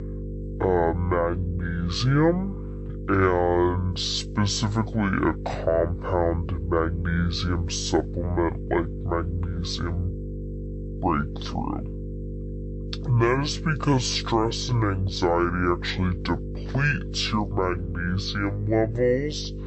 uh, magnesium and specifically a compound magnesium supplement like magnesium breakthrough. And that is because stress and anxiety actually depletes your magnesium levels.